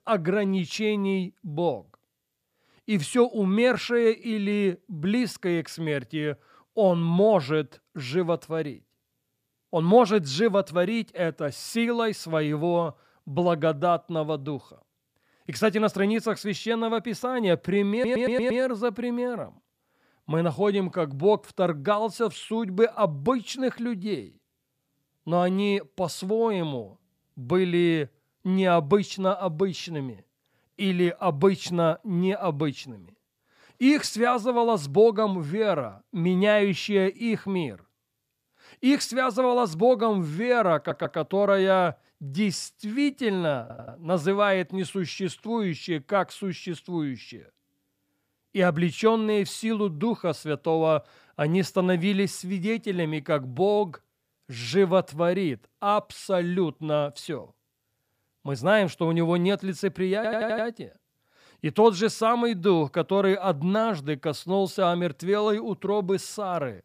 ограничений Бог. И все умершее или близкое к смерти Он может животворить. Он может животворить это силой своего благодатного духа. И, кстати, на страницах священного Писания пример за примером мы находим, как Бог вторгался в судьбы обычных людей, но они по-своему были необычно обычными или обычно необычными. Их связывала с Богом вера, меняющая их мир. Их связывала с Богом вера, которая действительно называет несуществующее как существующее. И облеченные в силу Духа Святого, они становились свидетелями, как Бог животворит абсолютно все. Мы знаем, что у него нет лицеприятия. И тот же самый Дух, который однажды коснулся омертвелой утробы Сары,